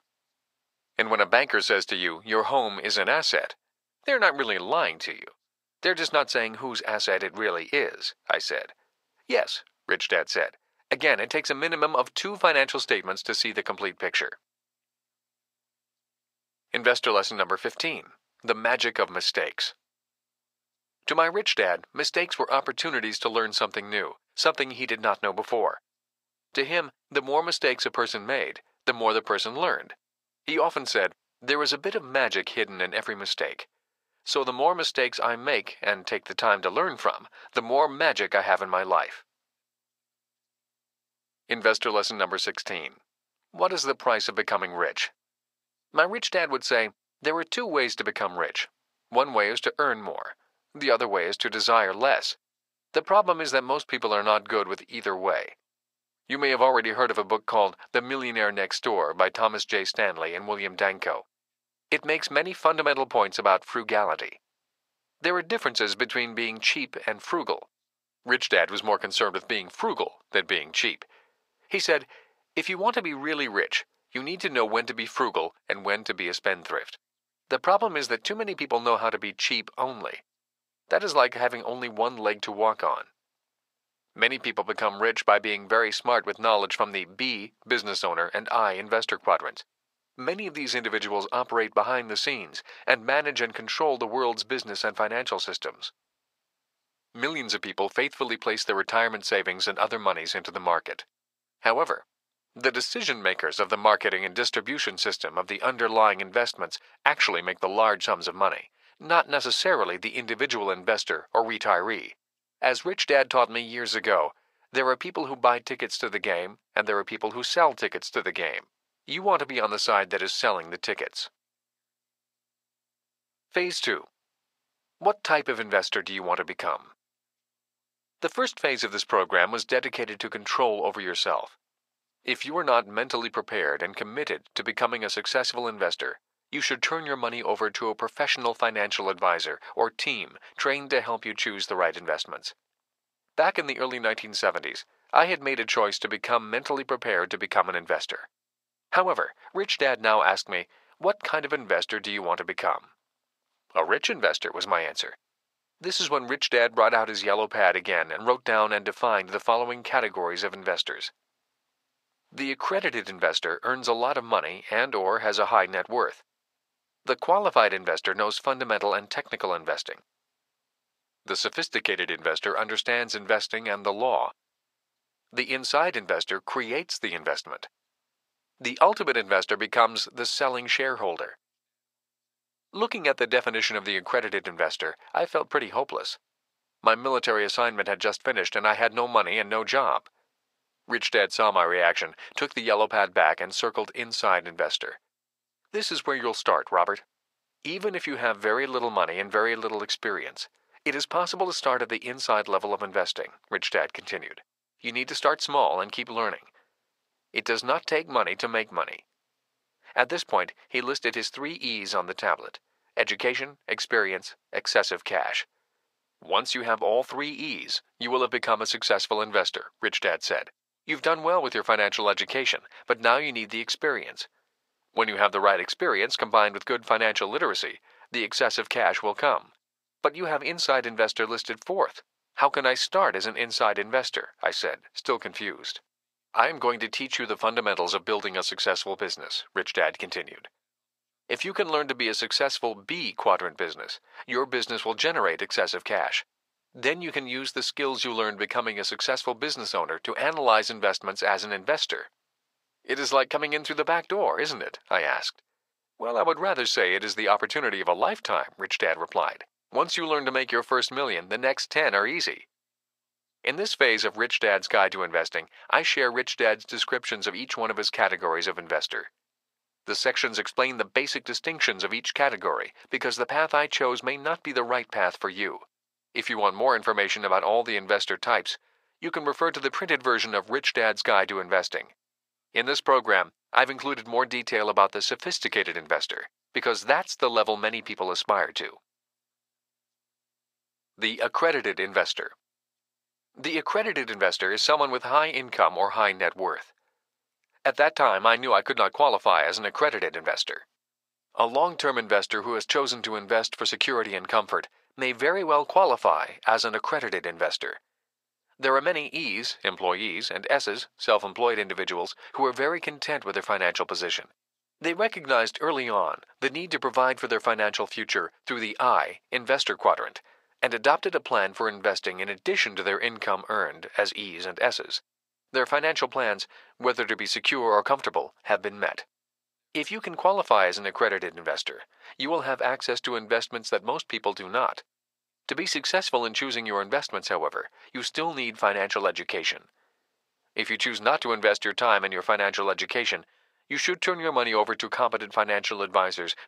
And when a banker says to you, your home is an asset, they're not really lying to you. They're just not saying whose asset it really is, I said. Yes, Rich Dad said. Again, it takes a minimum of two financial statements to see the complete picture investor lesson number 15 the magic of mistakes to my rich dad mistakes were opportunities to learn something new something he did not know before to him the more mistakes a person made the more the person learned he often said there is a bit of magic hidden in every mistake. so the more mistakes i make and take the time to learn from the more magic i have in my life investor lesson number 16 what is the price of becoming rich. My rich dad would say, There are two ways to become rich. One way is to earn more. The other way is to desire less. The problem is that most people are not good with either way. You may have already heard of a book called The Millionaire Next Door by Thomas J. Stanley and William Danko. It makes many fundamental points about frugality. There are differences between being cheap and frugal. Rich dad was more concerned with being frugal than being cheap. He said, If you want to be really rich, you need to know when to be frugal and when to be a spendthrift. The problem is that too many people know how to be cheap only. That is like having only one leg to walk on. Many people become rich by being very smart with knowledge from the B business owner and I investor quadrants. Many of these individuals operate behind the scenes and manage and control the world's business and financial systems. Millions of people faithfully place their retirement savings and other monies into the market. However, the decision makers of the marketing and distribution system of the underlying investments actually make the large sums of money, not necessarily the individual investor or retiree. As Rich Dad taught me years ago, there are people who buy tickets to the game and there are people who sell tickets to the game. You want to be on the side that is selling the tickets. Phase 2 What type of investor do you want to become? The first phase of this program was dedicated to control over yourself. If you are not mentally prepared and committed to becoming a successful investor, you should turn your money over to a professional financial advisor or team trained to help you choose the right investments. Back in the early 1970s, I had made a choice to become mentally prepared to become an investor. However, Rich Dad now asked me, What kind of investor do you want to become? A rich investor, was my answer. This is when Rich Dad brought out his yellow pad again and wrote down and defined the following categories of investors. The accredited investor earns a lot of money and or has a high net worth. The qualified investor knows fundamental and technical investing. The sophisticated investor understands investing and the law. The inside investor creates the investment. The ultimate investor becomes the selling shareholder. Looking at the definition of the accredited investor, I felt pretty hopeless. My military assignment had just finished and I had no money and no job. Rich Dad saw my reaction, took the yellow pad back, and circled inside investor. This is where you'll start, Robert. Even if you have very little money and very little experience, it is possible to start at the inside level of investing, Rich Dad continued. You need to start small and keep learning. It does not take money to make money. At this point, he listed his three E's on the tablet education, experience, excessive cash. Once you have all three E's, you will have become a successful investor, Rich Dad said. You've done well with your financial education, but now you need the experience. When you have the right experience combined with good financial literacy, the excessive cash will come. But you have inside investor listed fourth. How can I start as an inside investor? I said, still confused. I am going to teach you the fundamentals of building a successful business, Rich Dad continued. If you can learn to be a successful B quadrant business, your business will generate excessive cash. Then you can use the skills you learned becoming a successful business owner to analyze investments as an investor. It is like coming in through the back door, isn't it? I asked. Well, I would rather say it is the opportunity of a lifetime, Rich Dad replied. Once you learn to make your first million, the next ten are easy. In this phase of Rich Dad's Guide to Investing, I share Rich Dad's descriptions of each one of his categories of investor. The sections explain the basic distinctions of each category because the path I chose may not be the right path for you. If you want more information about all the investor types, you can refer to the printed version of Rich Dad's Guide to Investing. In this program, I've included more detail about the sophisticated investor because that's the level many people aspire to. The accredited investor The accredited investor is someone with high income or high net worth. At that time, I knew I could not qualify as an accredited investor. A long term investor who has chosen to invest for security and comfort. May very well qualify as an accredited investor. There are many E's employees and S's self employed individuals who are very content with their financial position. They recognized early on the need to provide for their financial future through the I investor quadrant and adopted a plan for investing in addition to their income earned as E's and S's. Their financial plans, whether to be secure or comfortable, have been met. If you can qualify as an accredited investor, you will have access to investments that most people do not. To be successful in choosing your investments, however, you still need financial education. If you choose not to invest your time in your financial education, you should turn your money over to competent financial advisors